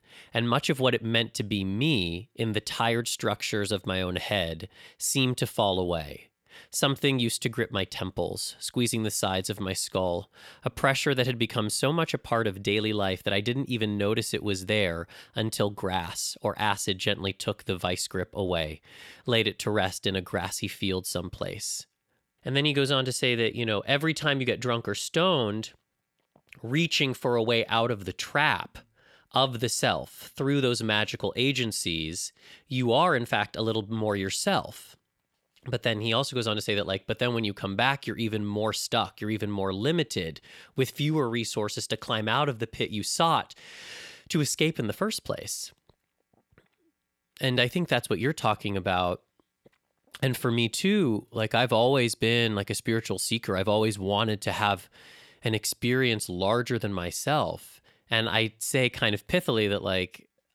And much of what it meant to be me in the tired structures of my own head seemed to fall away. Something used to grip my temples, squeezing the sides of my skull, a pressure that had become so much a part of daily life that I didn't even notice it was there until grass or acid gently took the vice grip away, laid it to rest in a grassy field someplace. And then he goes on to say that, you know, every time you get drunk or stoned, reaching for a way out of the trap of the self through those magical agencies, you are, in fact, a little more yourself. But then he also goes on to say that, like, but then when you come back, you're even more stuck, you're even more limited with fewer resources to climb out of the pit you sought to escape in the first place. And I think that's what you're talking about. And for me, too, like, I've always been like a spiritual seeker, I've always wanted to have an experience larger than myself. And I say kind of pithily that, like,